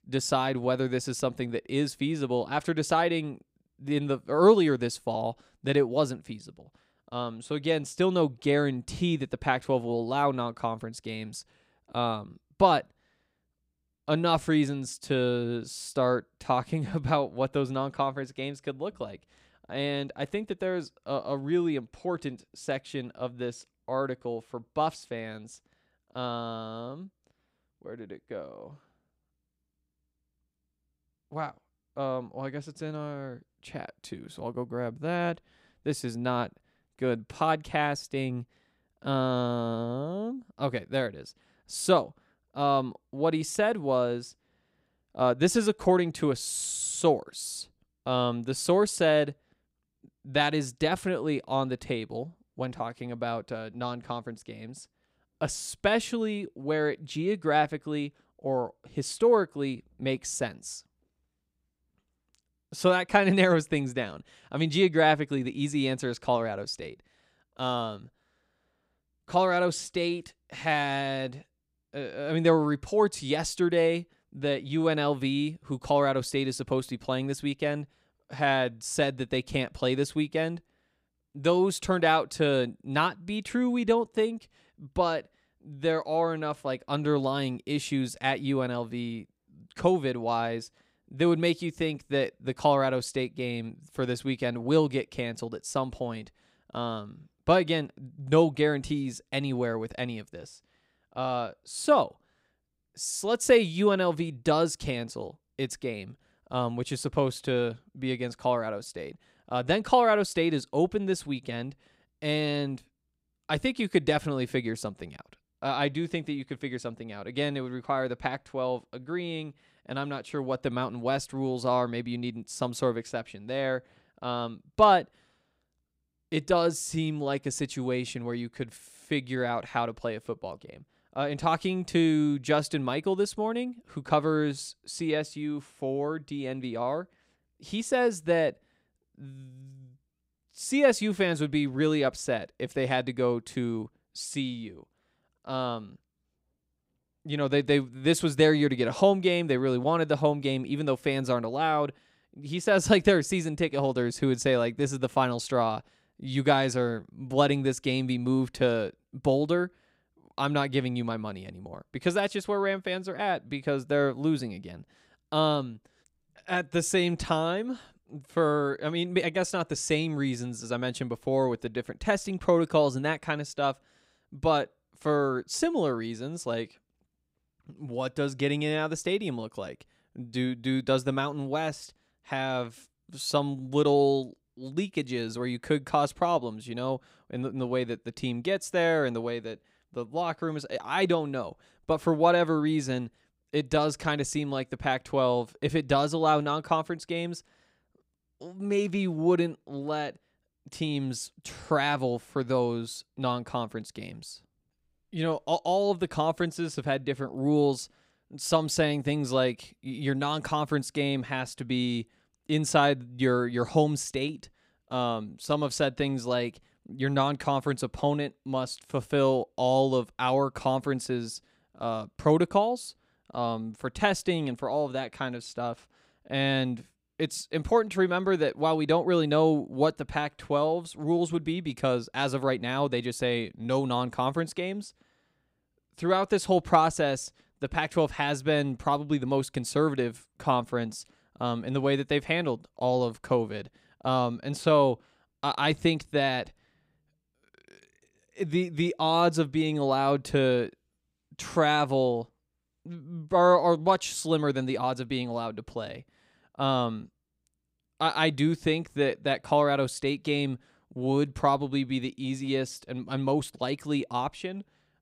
decide whether this is something that is feasible after deciding in the earlier this fall that it wasn't feasible um, so again still no guarantee that the pac-12 will allow non-conference games um, but enough reasons to start talking about what those non-conference games could look like and I think that there's a, a really important section of this article for Buffs fans. Um, where did it go? Wow. Um, well, I guess it's in our chat too. So I'll go grab that. This is not good podcasting. Um, okay, there it is. So um, what he said was uh, this is according to a source. Um, the source said. That is definitely on the table when talking about uh, non conference games, especially where it geographically or historically makes sense. So that kind of narrows things down. I mean, geographically, the easy answer is Colorado State. Um, Colorado State had, uh, I mean, there were reports yesterday that UNLV, who Colorado State is supposed to be playing this weekend, had said that they can't play this weekend those turned out to not be true we don't think but there are enough like underlying issues at unlv covid wise that would make you think that the colorado state game for this weekend will get canceled at some point um, but again no guarantees anywhere with any of this uh, so, so let's say unlv does cancel its game um, which is supposed to be against Colorado State. Uh, then Colorado State is open this weekend, and I think you could definitely figure something out. Uh, I do think that you could figure something out. Again, it would require the Pac 12 agreeing, and I'm not sure what the Mountain West rules are. Maybe you need some sort of exception there, um, but it does seem like a situation where you could figure out how to play a football game. Uh, in talking to Justin Michael this morning, who covers CSU for DNVR, he says that th- CSU fans would be really upset if they had to go to CU. Um, you know, they they this was their year to get a home game. They really wanted the home game, even though fans aren't allowed. He says like there are season ticket holders who would say like this is the final straw. You guys are letting this game be moved to Boulder. I'm not giving you my money anymore because that's just where Ram fans are at because they're losing again. Um, at the same time, for I mean, I guess not the same reasons as I mentioned before with the different testing protocols and that kind of stuff, but for similar reasons, like what does getting in and out of the stadium look like? Do do does the Mountain West have some little leakages where you could cause problems? You know, in the, in the way that the team gets there and the way that the locker rooms. I don't know, but for whatever reason, it does kind of seem like the Pac-12. If it does allow non-conference games, maybe wouldn't let teams travel for those non-conference games. You know, all of the conferences have had different rules. Some saying things like your non-conference game has to be inside your your home state. Um, some have said things like. Your non conference opponent must fulfill all of our conference's uh, protocols um, for testing and for all of that kind of stuff. And it's important to remember that while we don't really know what the Pac 12's rules would be, because as of right now, they just say no non conference games, throughout this whole process, the Pac 12 has been probably the most conservative conference um, in the way that they've handled all of COVID. Um, and so I, I think that. The, the odds of being allowed to travel are, are much slimmer than the odds of being allowed to play. Um, I, I do think that that Colorado State game would probably be the easiest and most likely option